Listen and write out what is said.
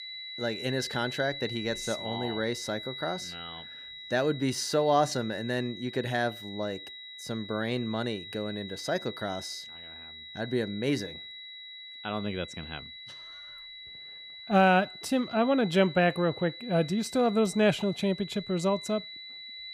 like in his contract, that he gets to only race cyclocross, no. that would be so awesome. And then you could have like some Bahrain money going into cyclocross. I got That'd be amazing. I don't think that's gonna happen. uh, Tim, I want to jump back real quick. Uh, do you still have those national championship results up?